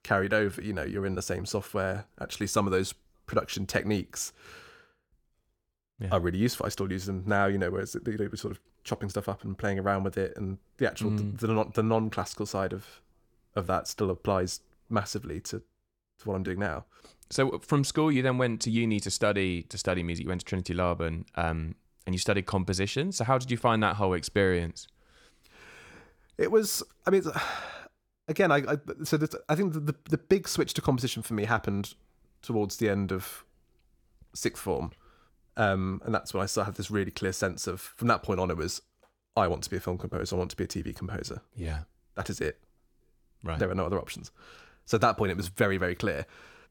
carried over. You know, you're in the same software. Actually, some of those production techniques yeah. Are really useful. I still use them now. You know, whereas they you know sort of chopping stuff up and playing around with it, and the actual mm. the, the non classical side of, of that still applies massively to, to what I'm doing now. So from school, you then went to uni to study to study music. You went to Trinity Laban um, and you studied composition. So how did you find that whole experience? It was. I mean, again, I, I so this, I think the, the the big switch to composition for me happened towards the end of sixth form. Um, and that's when I had this really clear sense of, from that point on it was, I want to be a film composer, I want to be a TV composer. Yeah. That is it. Right. There were no other options. So at that point it was very, very clear.